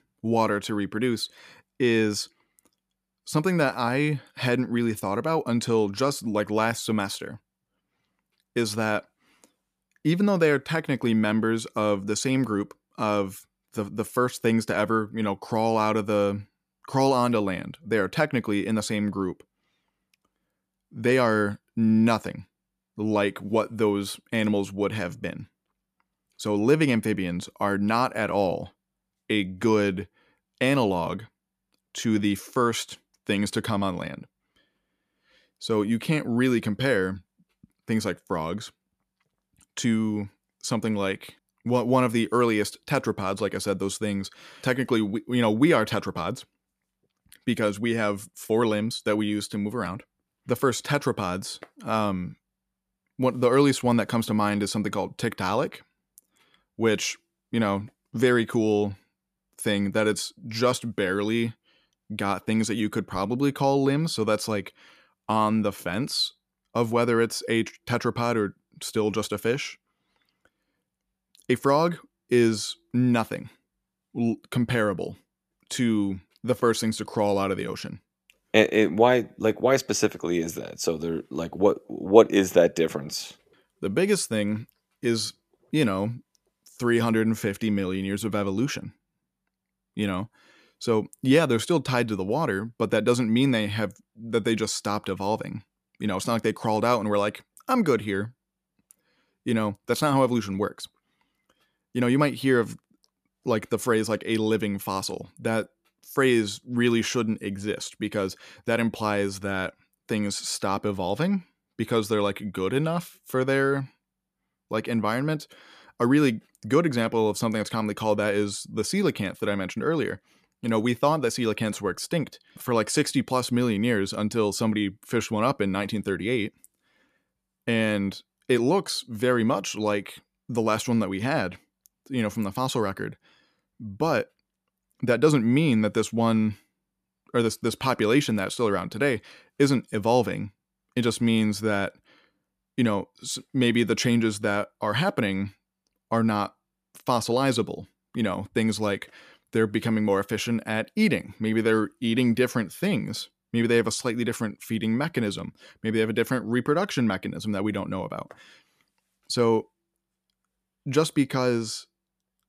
water to reproduce, is something that I hadn't really thought about until just like last semester, is that even though they are technically members of the same group of the, the first things to ever, you know, crawl out of the Crawl onto land. They are technically in the same group. They are nothing like what those animals would have been. So living amphibians are not at all a good analog to the first things to come on land. So you can't really compare things like frogs to something like one of the earliest tetrapods. Like I said, those things. Technically, we, you know, we are tetrapods because we have four limbs that we use to move around. The first tetrapods, um, what, the earliest one that comes to mind is something called Tiktaalik, which, you know, very cool thing that it's just barely got things that you could probably call limbs, so that's like on the fence of whether it's a tetrapod or still just a fish. A frog is nothing l- comparable to the first things to crawl out of the ocean. And, and why like why specifically is that? So they're like what what is that difference? The biggest thing is, you know, 350 million years of evolution. You know. So, yeah, they're still tied to the water, but that doesn't mean they have that they just stopped evolving. You know, it's not like they crawled out and were like, "I'm good here." You know, that's not how evolution works. You know, you might hear of like the phrase like a living fossil. That Phrase really shouldn't exist because that implies that things stop evolving because they're like good enough for their like environment. A really good example of something that's commonly called that is the coelacanth that I mentioned earlier. You know, we thought that coelacanths were extinct for like 60 plus million years until somebody fished one up in 1938. And it looks very much like the last one that we had, you know, from the fossil record. But that doesn't mean that this one or this this population that's still around today isn't evolving it just means that you know maybe the changes that are happening are not fossilizable you know things like they're becoming more efficient at eating maybe they're eating different things maybe they have a slightly different feeding mechanism maybe they have a different reproduction mechanism that we don't know about so just because